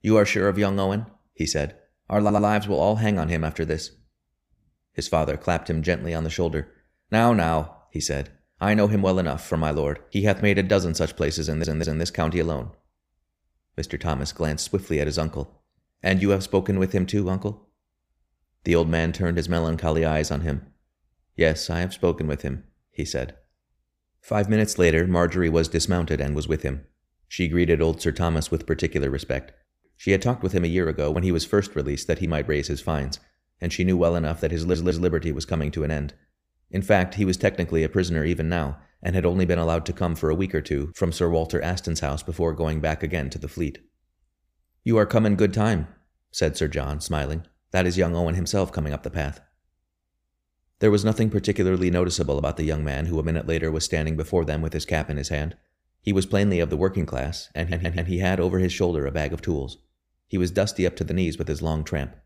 you are sure of young owen he said our lives will all hang on him after this his father clapped him gently on the shoulder now now he said i know him well enough for my lord he hath made a dozen such places in this county alone mister thomas glanced swiftly at his uncle and you have spoken with him too uncle the old man turned his melancholy eyes on him yes i have spoken with him he said five minutes later marjorie was dismounted and was with him she greeted old sir thomas with particular respect she had talked with him a year ago when he was first released that he might raise his fines and she knew well enough that his liberty was coming to an end in fact he was technically a prisoner even now and had only been allowed to come for a week or two from sir walter aston's house before going back again to the fleet you are come in good time said sir john smiling that is young owen himself coming up the path there was nothing particularly noticeable about the young man who a minute later was standing before them with his cap in his hand he was plainly of the working class, and he had over his shoulder a bag of tools. He was dusty up to the knees with his long tramp.